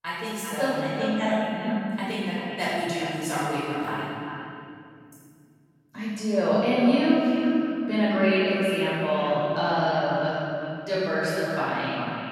i think so, so- and i think that mm-hmm, i think that that we do lose our way with that i do and you've been a great example of diversifying